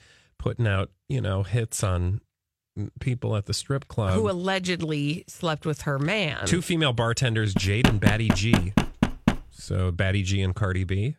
putting out, you know, hits on people at the strip club who allegedly slept with her man. Two female bartenders, Jade and Batty G. So, Batty G and Cardi B. I